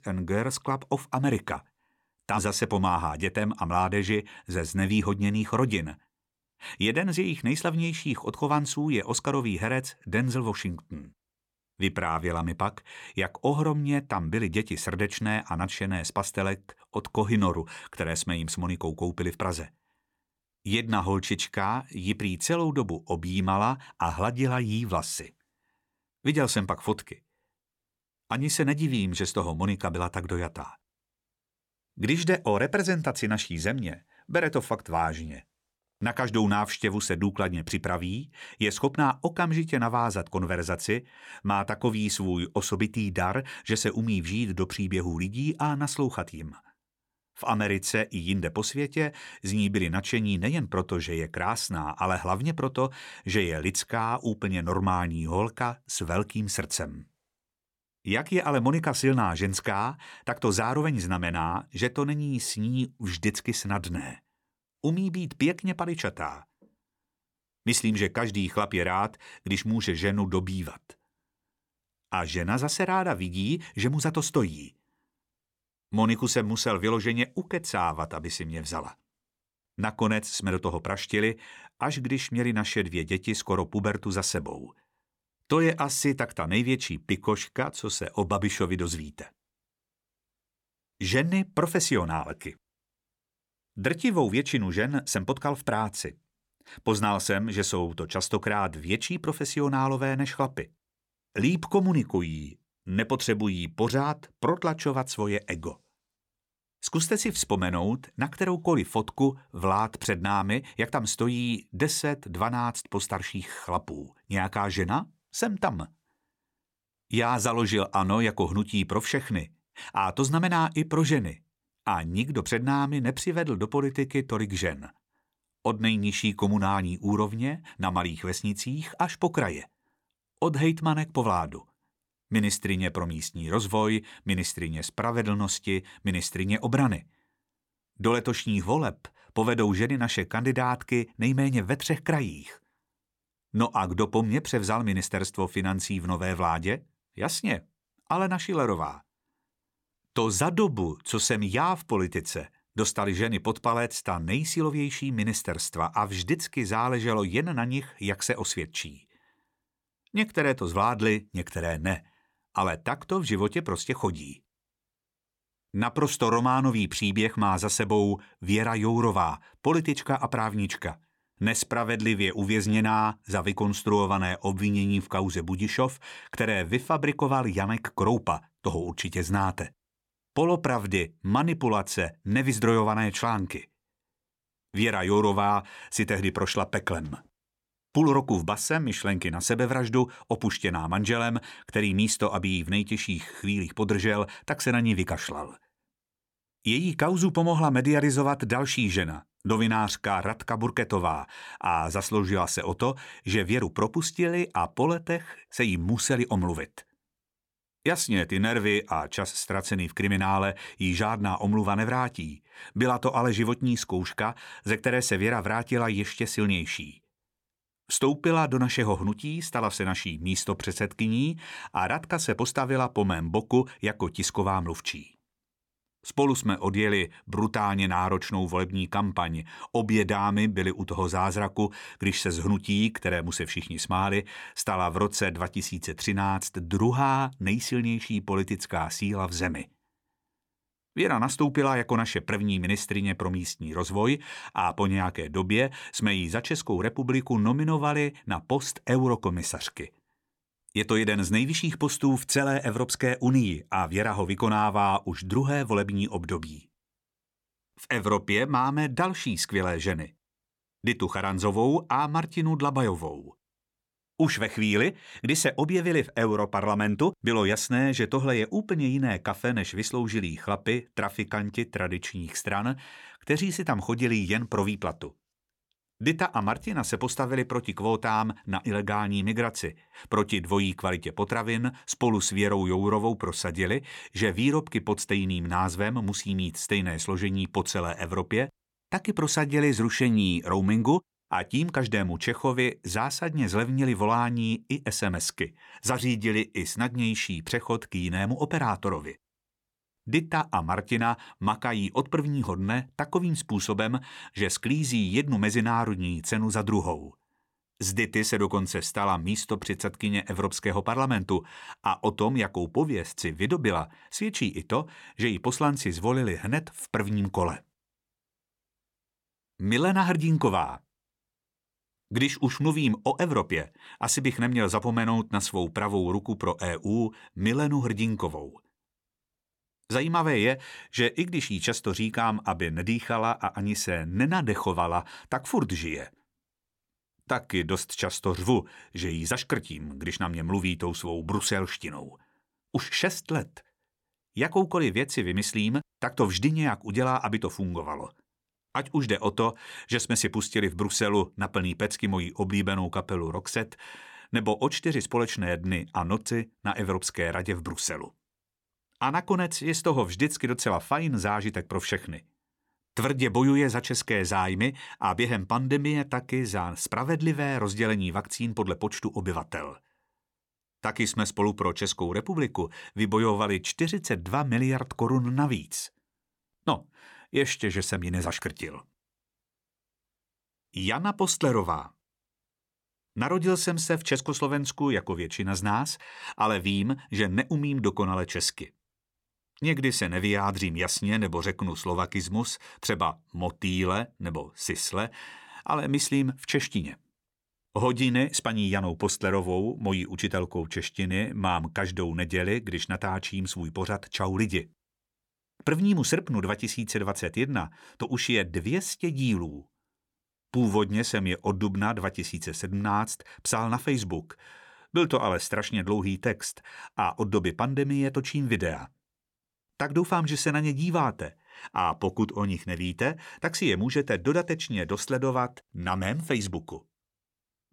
and Girls Club of America. Ta zase pomáhá dětem a mládeži ze znevýhodněných rodin. Jeden z jejich nejslavnějších odchovanců je Oscarový herec Denzel Washington. Vyprávěla mi pak, jak ohromně tam byly děti srdečné a nadšené z pastelek od Kohinoru, které jsme jim s Monikou koupili v Praze. Jedna holčička ji prý celou dobu objímala a hladila jí vlasy. Viděl jsem pak fotky. Ani se nedivím, že z toho Monika byla tak dojatá. Když jde o reprezentaci naší země, bere to fakt vážně. Na každou návštěvu se důkladně připraví, je schopná okamžitě navázat konverzaci, má takový svůj osobitý dar, že se umí vžít do příběhů lidí a naslouchat jim. V Americe i jinde po světě z ní byli nadšení nejen proto, že je krásná, ale hlavně proto, že je lidská, úplně normální holka s velkým srdcem. Jak je ale Monika silná ženská, tak to zároveň znamená, že to není s ní vždycky snadné. Umí být pěkně paličatá. Myslím, že každý chlap je rád, když může ženu dobývat. A žena zase ráda vidí, že mu za to stojí. Moniku jsem musel vyloženě ukecávat, aby si mě vzala. Nakonec jsme do toho praštili, až když měli naše dvě děti skoro pubertu za sebou. To je asi tak ta největší pikoška, co se o Babišovi dozvíte. Ženy profesionálky Drtivou většinu žen jsem potkal v práci. Poznal jsem, že jsou to častokrát větší profesionálové než chlapy. Líp komunikují, nepotřebují pořád protlačovat svoje ego. Zkuste si vzpomenout, na kteroukoliv fotku vlád před námi, jak tam stojí 10-12 postarších chlapů. Nějaká žena? Jsem tam. Já založil ano jako hnutí pro všechny. A to znamená i pro ženy. A nikdo před námi nepřivedl do politiky tolik žen. Od nejnižší komunální úrovně, na malých vesnicích, až po kraje. Od hejtmanek po vládu ministrině pro místní rozvoj, ministrině spravedlnosti, ministrině obrany. Do letošních voleb povedou ženy naše kandidátky nejméně ve třech krajích. No a kdo po mně převzal ministerstvo financí v nové vládě? Jasně, ale naši Lerová. To za dobu, co jsem já v politice, dostali ženy pod palec ta nejsilovější ministerstva a vždycky záleželo jen na nich, jak se osvědčí. Některé to zvládly, některé ne. Ale tak to v životě prostě chodí. Naprosto románový příběh má za sebou Věra Jourová, politička a právnička, nespravedlivě uvězněná za vykonstruované obvinění v kauze Budišov, které vyfabrikoval Janek Kroupa. Toho určitě znáte. Polopravdy, manipulace, nevyzdrojované články. Věra Jourová si tehdy prošla peklem. Půl roku v base, myšlenky na sebevraždu, opuštěná manželem, který místo, aby ji v nejtěžších chvílích podržel, tak se na ní vykašlal. Její kauzu pomohla mediarizovat další žena, dovinářka Radka Burketová, a zasloužila se o to, že věru propustili a po letech se jí museli omluvit. Jasně, ty nervy a čas ztracený v kriminále jí žádná omluva nevrátí. Byla to ale životní zkouška, ze které se věra vrátila ještě silnější vstoupila do našeho hnutí, stala se naší místo předsedkyní a Radka se postavila po mém boku jako tisková mluvčí. Spolu jsme odjeli brutálně náročnou volební kampaň. Obě dámy byly u toho zázraku, když se z hnutí, kterému se všichni smáli, stala v roce 2013 druhá nejsilnější politická síla v zemi. Věra nastoupila jako naše první ministrině pro místní rozvoj a po nějaké době jsme ji za Českou republiku nominovali na post eurokomisařky. Je to jeden z nejvyšších postů v celé Evropské unii a Věra ho vykonává už druhé volební období. V Evropě máme další skvělé ženy Ditu Charanzovou a Martinu Dlabajovou. Už ve chvíli, kdy se objevili v europarlamentu, bylo jasné, že tohle je úplně jiné kafe než vysloužilí chlapy, trafikanti tradičních stran, kteří si tam chodili jen pro výplatu. Dita a Martina se postavili proti kvótám na ilegální migraci. Proti dvojí kvalitě potravin spolu s Věrou Jourovou prosadili, že výrobky pod stejným názvem musí mít stejné složení po celé Evropě, taky prosadili zrušení roamingu a tím každému Čechovi zásadně zlevnili volání i SMSky, zařídili i snadnější přechod k jinému operátorovi. Dita a Martina makají od prvního dne takovým způsobem, že sklízí jednu mezinárodní cenu za druhou. Z Dity se dokonce stala místo předsedkyně Evropského parlamentu a o tom, jakou pověst si vydobila, svědčí i to, že ji poslanci zvolili hned v prvním kole. Milena Hrdinková když už mluvím o Evropě, asi bych neměl zapomenout na svou pravou ruku pro EU Milenu Hrdinkovou. Zajímavé je, že i když jí často říkám, aby nedýchala a ani se nenadechovala, tak furt žije. Taky dost často řvu, že jí zaškrtím, když na mě mluví tou svou bruselštinou. Už šest let. Jakoukoliv věci vymyslím, tak to vždy nějak udělá, aby to fungovalo. Ať už jde o to, že jsme si pustili v Bruselu naplný pecky mojí oblíbenou kapelu Roxette, nebo o čtyři společné dny a noci na Evropské radě v Bruselu. A nakonec je z toho vždycky docela fajn zážitek pro všechny. Tvrdě bojuje za české zájmy a během pandemie taky za spravedlivé rozdělení vakcín podle počtu obyvatel. Taky jsme spolu pro Českou republiku vybojovali 42 miliard korun navíc. No, ještě, že jsem ji nezaškrtil. Jana Postlerová Narodil jsem se v Československu jako většina z nás, ale vím, že neumím dokonale česky. Někdy se nevyjádřím jasně nebo řeknu slovakismus, třeba motýle nebo sisle, ale myslím v češtině. Hodiny s paní Janou Postlerovou, mojí učitelkou češtiny, mám každou neděli, když natáčím svůj pořad Čau lidi. 1. srpnu 2021 to už je 200 dílů. Původně jsem je od dubna 2017 psal na Facebook. Byl to ale strašně dlouhý text a od doby pandemie točím videa. Tak doufám, že se na ně díváte. A pokud o nich nevíte, tak si je můžete dodatečně dosledovat na mém Facebooku.